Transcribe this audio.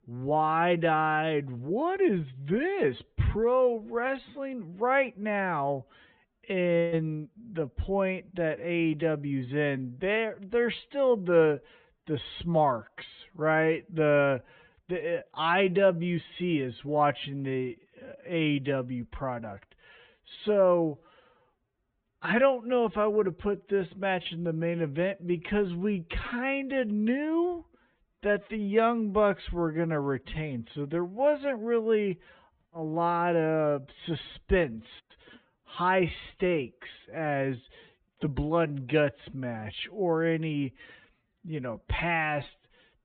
wide-eyed what is this pro wrestling right now in the point that aew's in there they're still the the smarks right the, the iwc is watching the aew product so i don't know if i would have put this match in the main event because we kind of knew that the young bucks were going to retain so there wasn't really a lot of suspense high stakes as the blood guts match or any, you know, past